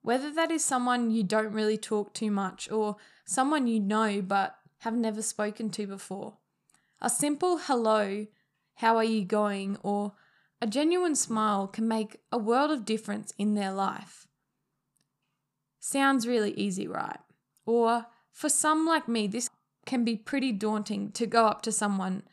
Whether that is someone you don't really talk to much or someone you know but have never spoken to before. A simple hello, how are you going, or a genuine smile can make a world of difference in their life. Sounds really easy, right? Or for some, like me, this can be pretty daunting to go up to someone.